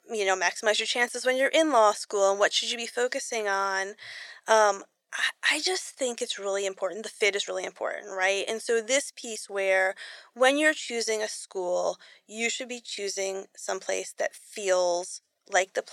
you know maximize your chances when you're in law school and what should you be focusing on um, I, I just think it's really important the fit is really important right and so this piece where when you're choosing a school you should be choosing some place that feels like the